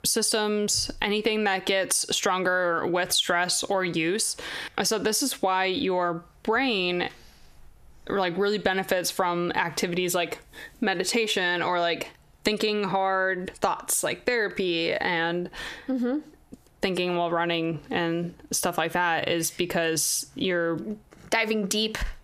systems anything that gets stronger with stress or use. So this is why your brain like really benefits from activities like meditation or like thinking hard thoughts like therapy and mm-hmm. Thinking while running and stuff like that is because you're diving deep.